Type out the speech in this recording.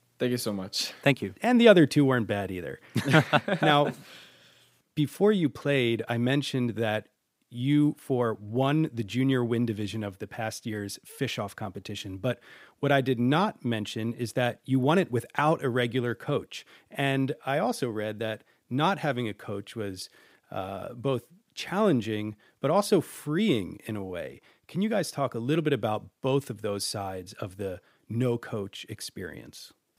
Thank you so much. Thank you. And the other two weren't bad either. now, before you played, I mentioned that you for won the junior win division of the past year's fish off competition but what i did not mention is that you won it without a regular coach and i also read that not having a coach was uh, both challenging but also freeing in a way can you guys talk a little bit about both of those sides of the no coach experience